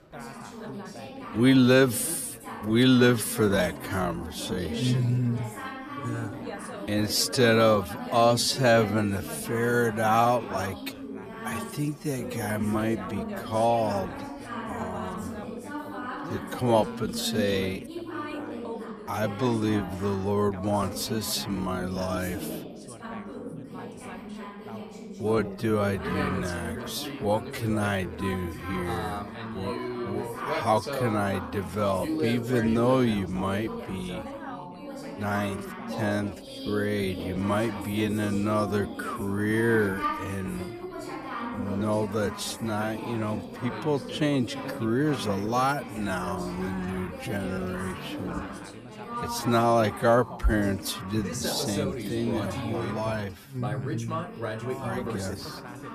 we live we live for that conversation mm-hmm. yeah. instead of us having to ferret out like i think that guy might be called um, to come up and say i believe the lord wants this in my life what do i do next what can i do here what, wh- how can i develop even though you might be ninth tenth grade you might be in another career and know that's not you know people change careers a lot now in the new generation it's not like our parents who did the same thing their whole life mm-hmm. or i guess